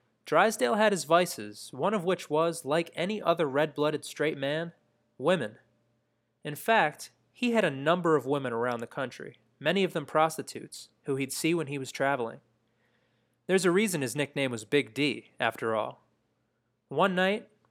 Drysdale had his vices, one of which was, like any other red blooded straight man, women. In fact, he had a number of women around the country, many of them prostitutes, who he'd see when he was traveling. There's a reason his nickname was Big D, after all. One night,